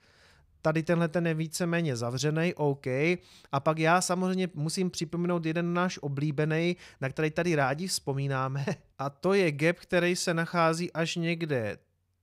Tady tenhle ten je víceméně zavřený, OK. A pak já samozřejmě musím připomenout jeden náš oblíbený, na který tady rádi vzpomínáme. A to je gap, který se nachází až někde